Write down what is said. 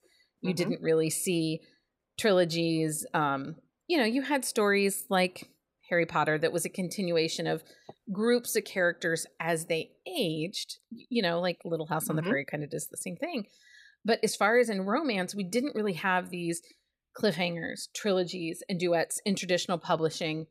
You mm-hmm. didn't really see trilogies. Um, you know, you had stories like Harry Potter that was a continuation of groups of characters as they aged. You know, like Little House mm-hmm. on the Prairie kind of does the same thing. But as far as in romance, we didn't really have these cliffhangers, trilogies, and duets in traditional publishing